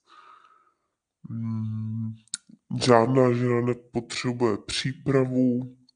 Mm. žádná žena nepotřebuje přípravu,